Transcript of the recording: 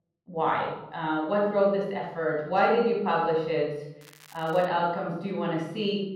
why? Uh, what drove this effort? Why did you publish it? Uh, what outcomes do you want to see?